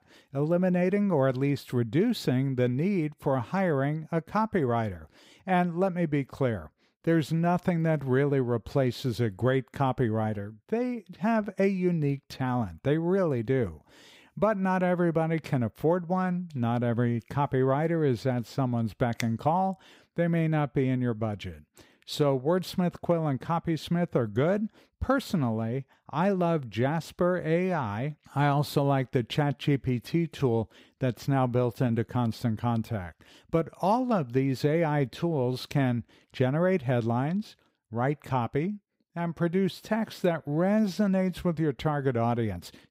eliminating or at least reducing the need for hiring a copywriter. And let me be clear, there's nothing that really replaces a great copywriter. They have a unique talent, they really do. But not everybody can afford one, not every copywriter is at someone's beck and call, they may not be in your budget. So Wordsmith, Quill, and Copysmith are good. Personally, I love Jasper AI. I also like the ChatGPT tool that's now built into Constant Contact. But all of these AI tools can generate headlines, write copy, and produce text that resonates with your target audience,